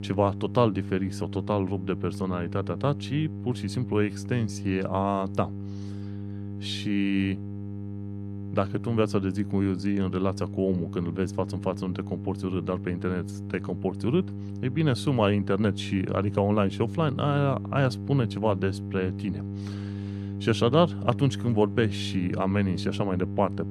ceva total diferit sau total rupt de personalitatea ta, ci pur și simplu o extensie a ta. Și. Dacă tu în viața de zi cu eu zi în relația cu omul, când îl vezi față în față, nu te comporți urât, dar pe internet te comporți urât, e bine, suma internet, și, adică online și offline, aia, aia spune ceva despre tine. Și așadar, atunci când vorbești și ameni și așa mai departe